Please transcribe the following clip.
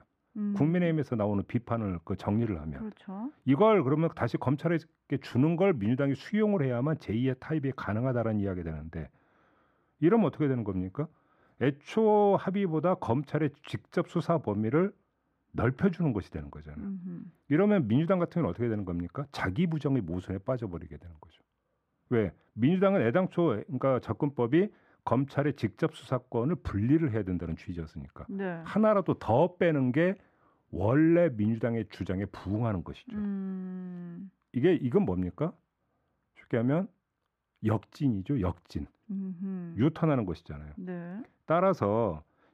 음. 국민의힘에서 나오는 비판을 그 정리를 하면. 그렇죠. 이걸 그러면 다시 검찰에게 주는 걸 민주당이 수용을 해야만 제2의 타협이 가능하다는 라 이야기가 되는데 이러면 어떻게 되는 겁니까? 애초 합의보다 검찰의 직접 수사 범위를 넓혀주는 것이 되는 거잖아요. 이러면 민주당 같은 경우는 어떻게 되는 겁니까? 자기 부정의 모순에 빠져버리게 되는 거죠. 왜 민주당은 애당초 그러니까 접근법이 검찰의 직접 수사권을 분리를 해야 된다는 취지였으니까 하나라도 더 빼는 게 원래 민주당의 주장에 부응하는 것이죠. 음. 이게 이건 뭡니까 쉽게 하면 역진이죠 역진 유턴하는 것이잖아요. 따라서